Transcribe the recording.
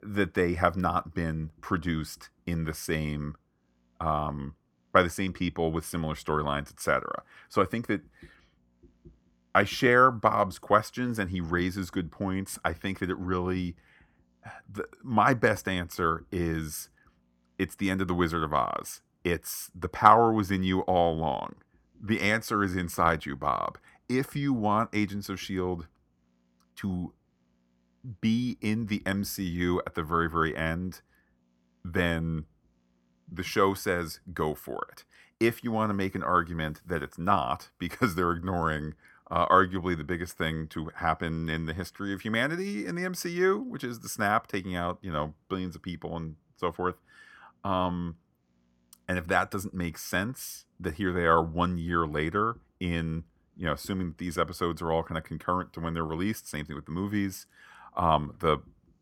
that they have not been produced in the same um, by the same people with similar storylines, etc. So I think that I share Bob's questions and he raises good points. I think that it really the, my best answer is it's the end of the Wizard of Oz it's the power was in you all along the answer is inside you bob if you want agents of shield to be in the mcu at the very very end then the show says go for it if you want to make an argument that it's not because they're ignoring uh, arguably the biggest thing to happen in the history of humanity in the mcu which is the snap taking out you know billions of people and so forth um and if that doesn't make sense that here they are one year later in you know assuming that these episodes are all kind of concurrent to when they're released same thing with the movies um, the